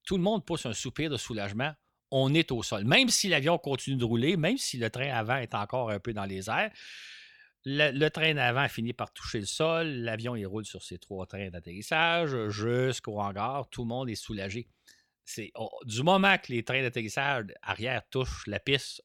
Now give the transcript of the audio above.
tout le monde pousse un soupir de soulagement on est au sol. Même si l'avion continue de rouler, même si le train avant est encore un peu dans les airs, le, le train avant finit par toucher le sol, l'avion, il roule sur ses trois trains d'atterrissage jusqu'au hangar, tout le monde est soulagé. C'est, oh, du moment que les trains d'atterrissage arrière touchent la piste,